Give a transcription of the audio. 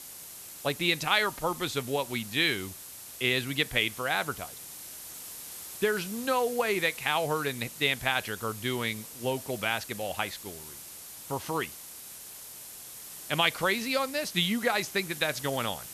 Like the entire purpose of what we do is we get paid for advertisements. There's no way that Cowherd and Dan Patrick are doing local basketball high school reads for free. Am I crazy on this? Do you guys think that that's going on?